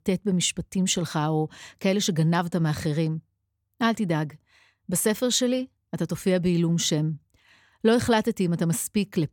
במשפטים שלך או כאלה שגנבת מאחרים. אל תדאג, בספר שלי אתה תופיע בעילום שם. לא החלטתי אם אתה מספיק